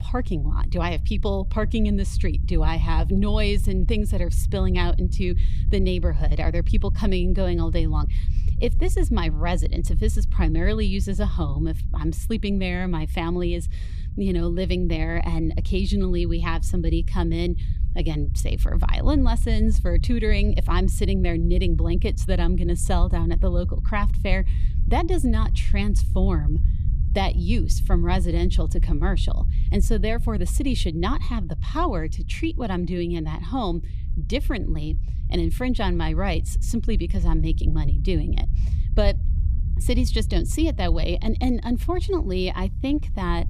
parking lot do i have people parking in the street do i have noise and things that are spilling out into the neighborhood are there people coming and going all day long if this is my residence if this is primarily used as a home if i'm sleeping there my family is you know living there and occasionally we have somebody come in again say for violin lessons for tutoring if i'm sitting there knitting blankets that i'm going to sell down at the local craft fair that does not transform that use from residential to commercial and so therefore the city should not have the power to treat what i'm doing in that home differently and infringe on my rights simply because i'm making money doing it but cities just don't see it that way and, and unfortunately i think that